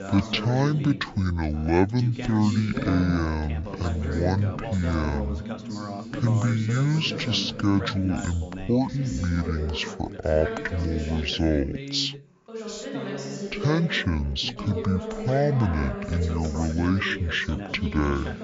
The time between 11:30 AM and 1 PM can be used to schedule important meetings for optimal results. Tensions could be prominent in your relationship today.